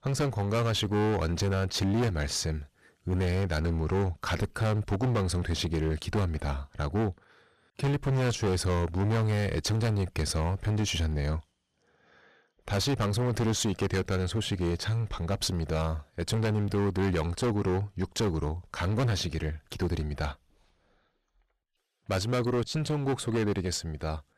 항상 건강하시고 언제나 진리의 말씀, 은혜의 나눔으로 가득한 복음 방송 되시기를 기도합니다.라고 캘리포니아 주에서 무명의 애청자님께서 편지 주셨네요. 다시 방송을 들을 수 있게 되었다는 소식이 참 반갑습니다. 애청자님도 늘 영적으로, 육적으로 강건하시기를 기도드립니다. 마지막으로 친청곡 소개해드리겠습니다.